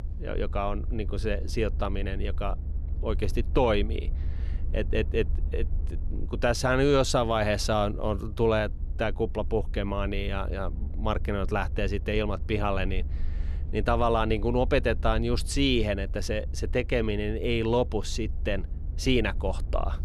joka on niin se sijoittaminen, joka oikeasti toimii. Et, et, et, et, kun tässä yössä jo vaiheessa on, on tulee tämä kupla puhkemaan niin ja, ja markkinat lähtee sitten ilmat pihalle, niin, niin tavallaan niin opetetaan just siihen, että se, se tekeminen ei lopu sitten siinä kohtaa